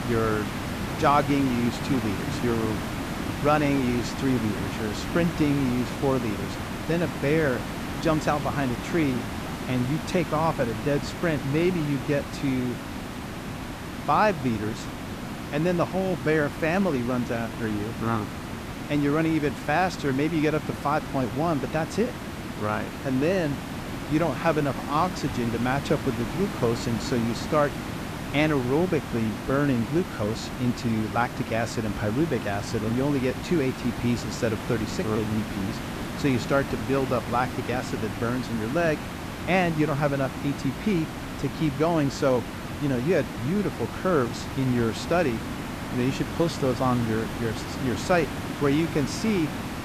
you're jogging you use 2 liters you're running you use three liters you're sprinting you use four liters then a bear jumps out behind a tree and you take off at a dead sprint maybe you get to five liters and then the whole bear family runs after you Run. and you're running even faster maybe you get up to five point one but that's it right and then you don't have enough oxygen to match up with the glucose and so you start anaerobically burning glucose into lactic acid and pyruvic acid right. and you only get 2 ATPs instead of 36 right. ATPs so you start to build up lactic acid that burns in your leg and you don't have enough ATP to keep going so you know you had beautiful curves in your study you know you should post those on your your your site where you can see